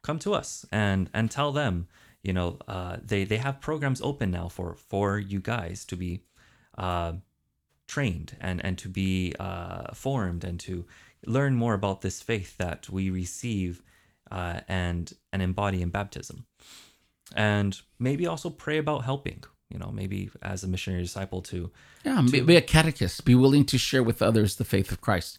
come to us and and tell them you know uh, they they have programs open now for for you guys to be uh trained and and to be uh formed and to learn more about this faith that we receive uh, and and embody in baptism. and maybe also pray about helping you know maybe as a missionary disciple to yeah to- be a catechist, be willing to share with others the faith of Christ.